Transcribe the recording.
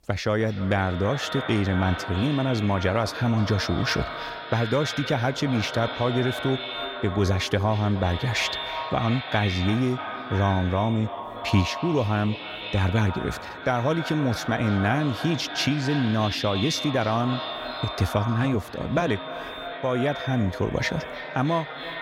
و شاید برداشت غیرمنطقی من از ماجرا از همانجا شروع شد برداشتی که هرچه بیشتر پا گرفت و به گذشته ها هم برگشت و آن قضیه رام رام پیشگو رو هم در بر گرفت در حالی که مطمئنا هیچ چیز ناشایستی در آن اتفاق نیفتاد بله باید همینطور باشد اما